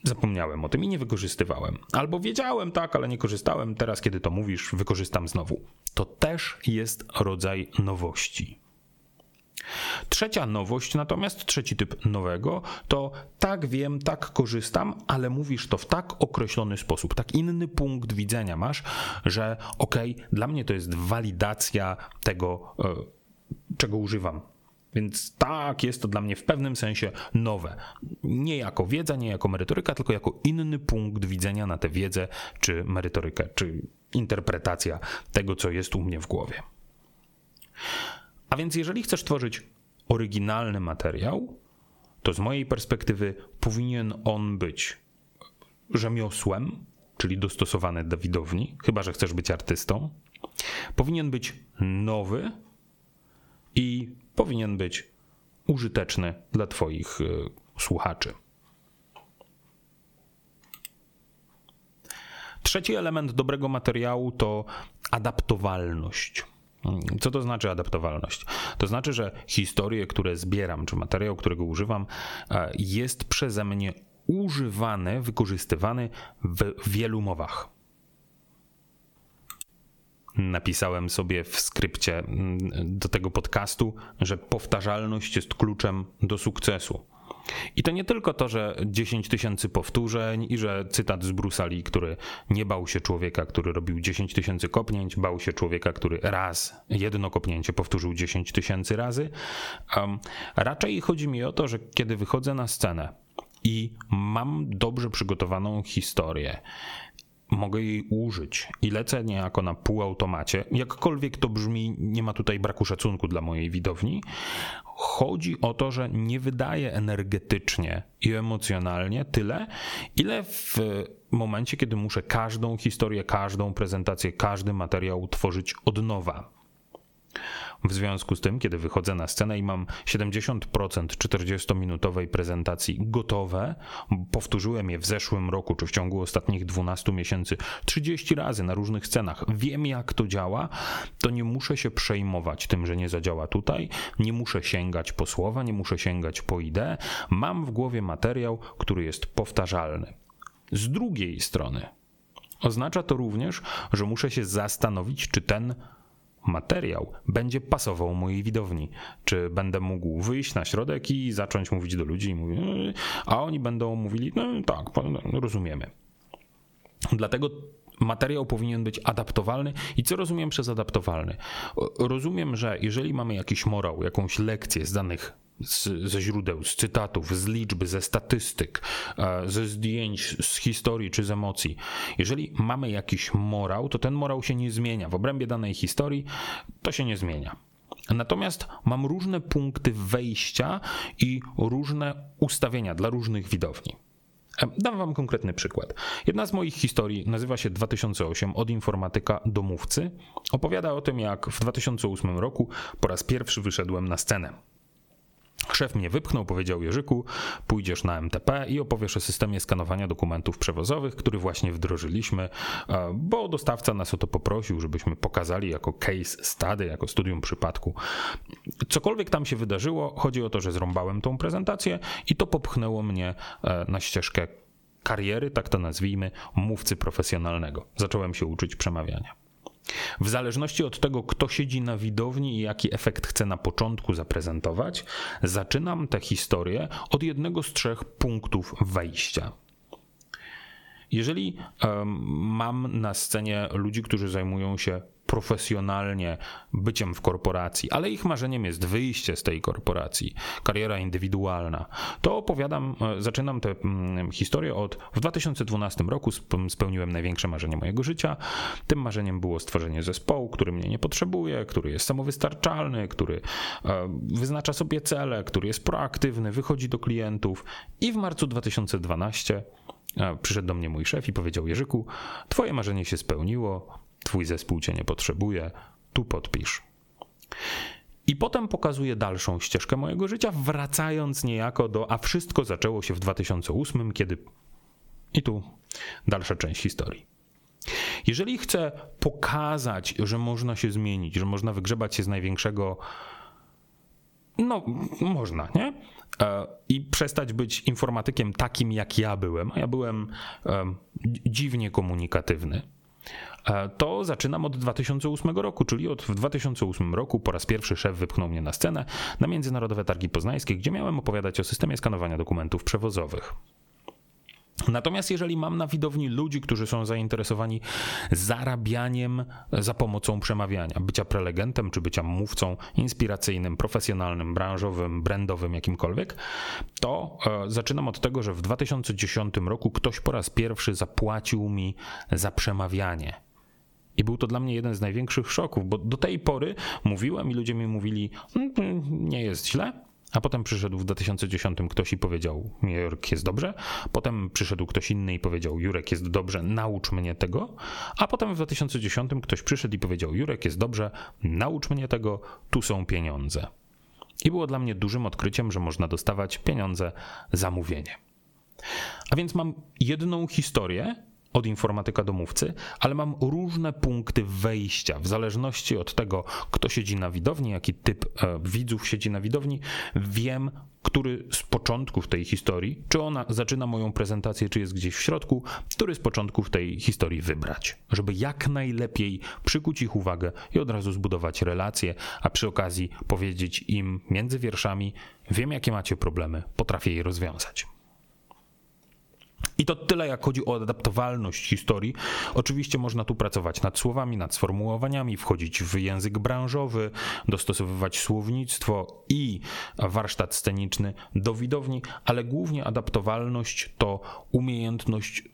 Zapomniałem o tym i nie wykorzystywałem. Albo wiedziałem tak, ale nie korzystałem. Teraz, kiedy to mówisz, wykorzystam znowu. To też jest rodzaj nowości. Trzecia nowość, natomiast, trzeci typ nowego, to tak wiem, tak korzystam, ale mówisz to w tak określony sposób, tak inny punkt widzenia masz, że okej, okay, dla mnie to jest walidacja tego, czego używam. Więc tak, jest to dla mnie w pewnym sensie nowe. Nie jako wiedza, nie jako merytoryka, tylko jako inny punkt widzenia na tę wiedzę czy merytorykę, czy interpretacja tego, co jest u mnie w głowie. A więc, jeżeli chcesz tworzyć oryginalny materiał, to z mojej perspektywy powinien on być rzemiosłem, czyli dostosowany do widowni, chyba że chcesz być artystą. Powinien być nowy i powinien być użyteczny dla Twoich Słuchaczy. Trzeci element dobrego materiału to adaptowalność. Co to znaczy adaptowalność? To znaczy, że historie, które zbieram, czy materiał, którego używam, jest przeze mnie używany, wykorzystywany w wielu mowach. Napisałem sobie w skrypcie do tego podcastu, że powtarzalność jest kluczem do sukcesu. I to nie tylko to, że 10 tysięcy powtórzeń i że cytat z Brusali, który nie bał się człowieka, który robił 10 tysięcy kopnięć, bał się człowieka, który raz jedno kopnięcie powtórzył 10 tysięcy razy. Raczej chodzi mi o to, że kiedy wychodzę na scenę i mam dobrze przygotowaną historię, mogę jej użyć i lecę niejako na półautomacie, jakkolwiek to brzmi, nie ma tutaj braku szacunku dla mojej widowni. Chodzi o to, że nie wydaje energetycznie i emocjonalnie tyle, ile w momencie, kiedy muszę każdą historię, każdą prezentację, każdy materiał tworzyć od nowa. W związku z tym, kiedy wychodzę na scenę i mam 70% 40-minutowej prezentacji gotowe, powtórzyłem je w zeszłym roku czy w ciągu ostatnich 12 miesięcy 30 razy na różnych scenach. Wiem, jak to działa. To nie muszę się przejmować tym, że nie zadziała tutaj, nie muszę sięgać po słowa, nie muszę sięgać po idee. Mam w głowie materiał, który jest powtarzalny. Z drugiej strony oznacza to również, że muszę się zastanowić, czy ten materiał będzie pasował mojej widowni. Czy będę mógł wyjść na środek i zacząć mówić do ludzi, a oni będą mówili: No tak, rozumiemy. Dlatego. Materiał powinien być adaptowalny i co rozumiem przez adaptowalny. Rozumiem, że jeżeli mamy jakiś morał, jakąś lekcję z danych z, ze źródeł, z cytatów, z liczby, ze statystyk, ze zdjęć, z historii czy z emocji, jeżeli mamy jakiś morał, to ten morał się nie zmienia. W obrębie danej historii, to się nie zmienia. Natomiast mam różne punkty wejścia i różne ustawienia dla różnych widowni. Dam Wam konkretny przykład. Jedna z moich historii nazywa się 2008 od informatyka domówcy. Opowiada o tym, jak w 2008 roku po raz pierwszy wyszedłem na scenę. Szef mnie wypchnął, powiedział: Jerzyku, pójdziesz na MTP i opowiesz o systemie skanowania dokumentów przewozowych, który właśnie wdrożyliśmy, bo dostawca nas o to poprosił, żebyśmy pokazali jako case study, jako studium przypadku. Cokolwiek tam się wydarzyło, chodzi o to, że zrąbałem tę prezentację i to popchnęło mnie na ścieżkę kariery, tak to nazwijmy, mówcy profesjonalnego. Zacząłem się uczyć przemawiania. W zależności od tego, kto siedzi na widowni i jaki efekt chce na początku zaprezentować, zaczynam tę historię od jednego z trzech punktów wejścia. Jeżeli mam na scenie ludzi, którzy zajmują się profesjonalnie, Byciem w korporacji, ale ich marzeniem jest wyjście z tej korporacji, kariera indywidualna. To opowiadam, zaczynam tę historię od. W 2012 roku spełniłem największe marzenie mojego życia. Tym marzeniem było stworzenie zespołu, który mnie nie potrzebuje, który jest samowystarczalny, który wyznacza sobie cele, który jest proaktywny, wychodzi do klientów. I w marcu 2012 przyszedł do mnie mój szef i powiedział: Jerzyku, Twoje marzenie się spełniło, Twój zespół Cię nie potrzebuje. Tu podpisz. I potem pokazuję dalszą ścieżkę mojego życia, wracając niejako do, a wszystko zaczęło się w 2008, kiedy... i tu dalsza część historii. Jeżeli chcę pokazać, że można się zmienić, że można wygrzebać się z największego... No, można, nie? I przestać być informatykiem takim, jak ja byłem. Ja byłem dziwnie komunikatywny to zaczynam od 2008 roku, czyli od w 2008 roku po raz pierwszy szef wypchnął mnie na scenę na międzynarodowe targi poznańskie, gdzie miałem opowiadać o systemie skanowania dokumentów przewozowych. Natomiast jeżeli mam na widowni ludzi, którzy są zainteresowani zarabianiem za pomocą przemawiania, bycia prelegentem czy bycia mówcą inspiracyjnym, profesjonalnym, branżowym, brandowym jakimkolwiek, to e, zaczynam od tego, że w 2010 roku ktoś po raz pierwszy zapłacił mi za przemawianie i był to dla mnie jeden z największych szoków, bo do tej pory mówiłem i ludzie mi mówili nie jest źle, a potem przyszedł w 2010 ktoś i powiedział Jurek jest dobrze, potem przyszedł ktoś inny i powiedział Jurek jest dobrze, naucz mnie tego, a potem w 2010 ktoś przyszedł i powiedział Jurek jest dobrze, naucz mnie tego, tu są pieniądze i było dla mnie dużym odkryciem, że można dostawać pieniądze za mówienie, a więc mam jedną historię. Od informatyka domówcy, ale mam różne punkty wejścia. W zależności od tego, kto siedzi na widowni, jaki typ widzów siedzi na widowni, wiem, który z początków tej historii, czy ona zaczyna moją prezentację, czy jest gdzieś w środku, który z początków tej historii wybrać. Żeby jak najlepiej przykuć ich uwagę i od razu zbudować relacje, a przy okazji powiedzieć im między wierszami: Wiem, jakie macie problemy, potrafię je rozwiązać. I to tyle jak chodzi o adaptowalność historii. Oczywiście można tu pracować nad słowami, nad sformułowaniami, wchodzić w język branżowy, dostosowywać słownictwo i warsztat sceniczny do widowni, ale głównie adaptowalność to umiejętność